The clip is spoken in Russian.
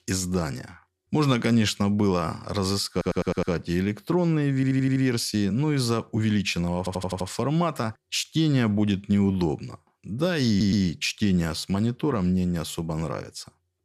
издания. Можно, конечно, было разыскать и электронные версии, но из-за увеличенного формата чтение будет неудобно. Да и чтение с монитором мне не особо нравится.